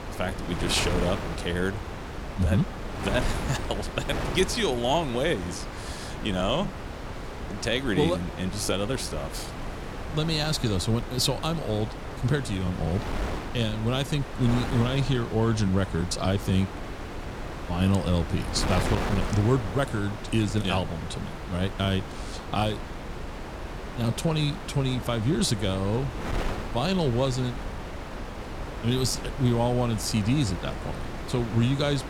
the fact that we just showed up and cared, mm-hmm. that that that gets you a long ways, you know, integrity well, let, and, and just that other stuff. Let me ask you though. So when, so I'm old compared to you. I'm old, and when I think when you when I hear Origin Records, I think. Vinyl LPs. That's what you know, the word record is an yeah. album to me, right? I, I, now 20, 25 years ago, vinyl wasn't, I mean, it was, we all wanted CDs at that point. So were you guys